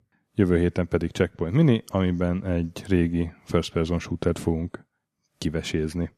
Jövő héten pedig Checkpoint Mini, amiben egy régi First Person shooter fogunk kivesézni.